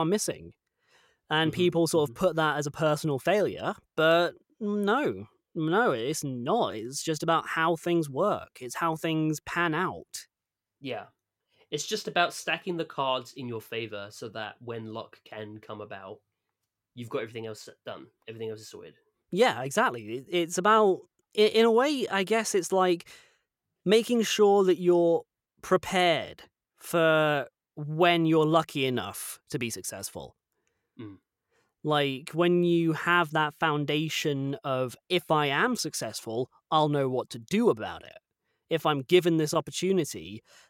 missing. And mm-hmm. people sort of put that as a personal failure, but no, no, it's not. It's just about how things work, it's how things pan out. Yeah. It's just about stacking the cards in your favour so that when luck can come about, you've got everything else done, everything else is sorted. Yeah, exactly. It's about, in a way, I guess it's like making sure that you're prepared for when you're lucky enough to be successful like when you have that foundation of if i am successful i'll know what to do about it if i'm given this opportunity